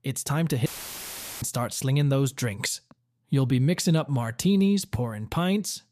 it's time to hit and start slinging those drinks. You'll be mixing up martinis, pouring pints,